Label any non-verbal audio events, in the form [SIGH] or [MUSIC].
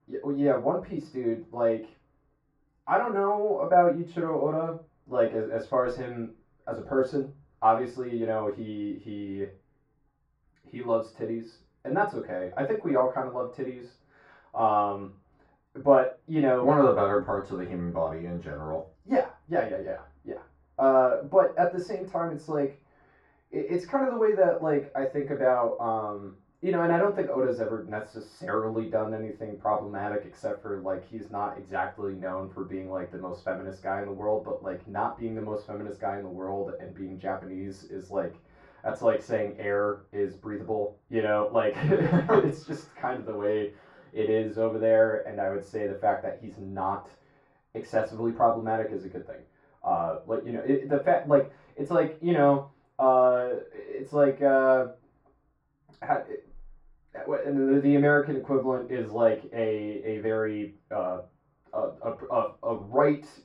uh, yeah, One Piece, dude. Like, I don't know about Ichiro Oda. Like, as, as far as him as a person, obviously, you know, he he he loves titties, and that's okay. I think we all kind of love titties, um, but you know, one of the better parts of the human body in general. Yeah, yeah, yeah, yeah, yeah. Uh, but at the same time, it's like, it, it's kind of the way that like I think about um. You know, and I don't think Oda's ever necessarily done anything problematic except for, like, he's not exactly known for being, like, the most feminist guy in the world. But, like, not being the most feminist guy in the world and being Japanese is, like, that's like saying air is breathable, you know? Like, [LAUGHS] it's just kind of the way it is over there. And I would say the fact that he's not excessively problematic is a good thing. Uh, like, you know, it, the fact, like, it's like, you know, uh, it's like. Uh, had, it, and the American equivalent is like a a very, uh, a, a, a right,